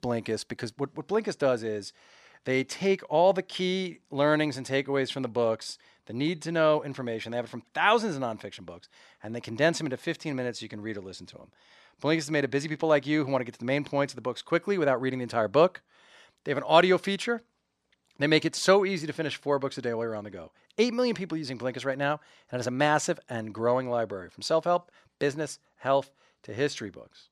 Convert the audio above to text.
Blinkist because what, what Blinkist does is they take all the key learnings and takeaways from the books, the need-to-know information. They have it from thousands of nonfiction books, and they condense them into 15 minutes so you can read or listen to them. Blinkist is made of busy people like you who want to get to the main points of the books quickly without reading the entire book. They have an audio feature. They make it so easy to finish four books a day while you're on the go. Eight million people are using Blinkist right now, and it has a massive and growing library from self-help, business, health to history books.